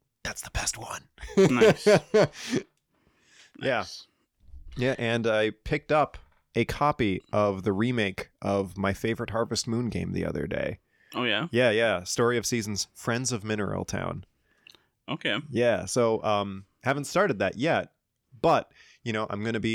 that's the best one nice. nice yeah yeah and i picked up a copy of the remake of my favorite harvest moon game the other day oh yeah yeah yeah story of seasons friends of mineral town okay yeah so um haven't started that yet but you know i'm going to be